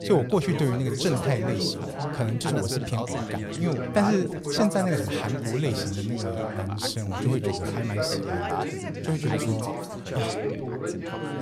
所以我过去对于那个正太类型，可能就是我是偏无感了，因为我但是现在那个什么韩国类型的那个男生，我就会觉得还蛮喜欢的，就会觉得说啊。